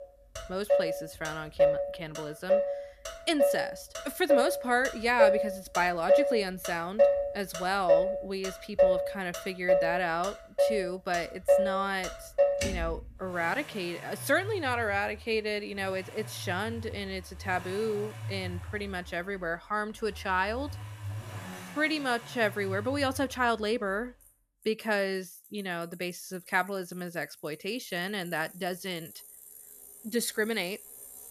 most places frown on cam- cannibalism incest for the most part yeah because it's biologically unsound as well we as people have kind of figured that out too but it's not you know eradicated certainly not eradicated you know it's it's shunned and it's a taboo in pretty much everywhere harm to a child pretty much everywhere but we also have child labor because you know the basis of capitalism is exploitation and that doesn't discriminate